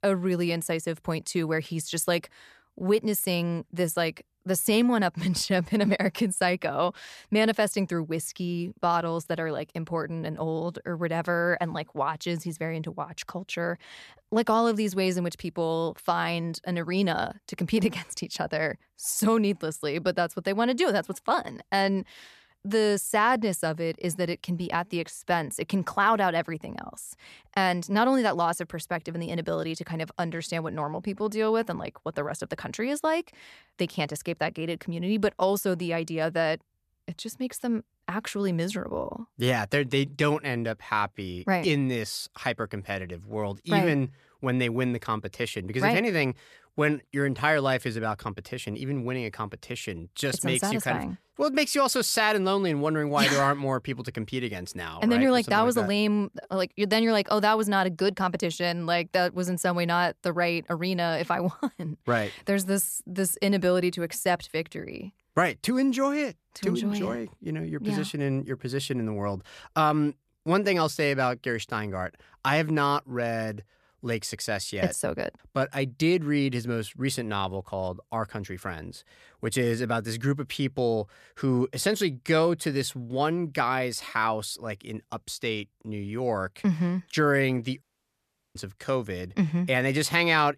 a really incisive point too, where he's just like witnessing this like the same one upmanship in American Psycho, manifesting through whiskey bottles that are like important and old or whatever, and like watches. He's very into watch culture. Like all of these ways in which people find an arena to compete against each other so needlessly, but that's what they want to do. That's what's fun. And the sadness of it is that it can be at the expense. It can cloud out everything else. And not only that loss of perspective and the inability to kind of understand what normal people deal with and like what the rest of the country is like, they can't escape that gated community, but also the idea that it just makes them actually miserable. Yeah, they don't end up happy right. in this hyper competitive world, right. even. When they win the competition, because right. if anything, when your entire life is about competition, even winning a competition just it's makes you kind of well, it makes you also sad and lonely and wondering why, yeah. why there aren't more people to compete against now. And right? then you're like, that like was like a that. lame. Like then you're like, oh, that was not a good competition. Like that was in some way not the right arena. If I won, right, there's this this inability to accept victory, right, to enjoy it, to, to enjoy, enjoy it. you know your position yeah. in your position in the world. Um, one thing I'll say about Gary Steingart, I have not read. Lake Success yet. It's so good. But I did read his most recent novel called *Our Country Friends*, which is about this group of people who essentially go to this one guy's house, like in upstate New York, mm-hmm. during the months of COVID, mm-hmm. and they just hang out